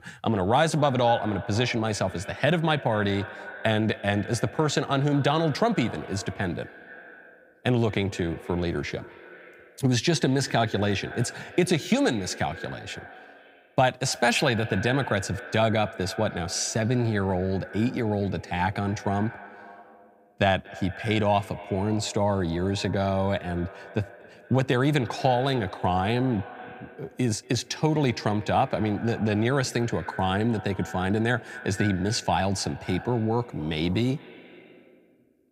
I'm going to rise above it all. I'm going to position myself as the head of my party and and as the person on whom Donald Trump even is dependent and looking to for leadership. It was just a miscalculation. It's, it's a human miscalculation. But especially that the Democrats have dug up this, what now, seven-year-old, eight-year-old attack on Trump, that he paid off a porn star years ago, and the, what they're even calling a crime is is totally trumped up. I mean, the, the nearest thing to a crime that they could find in there is that he misfiled some paperwork, maybe.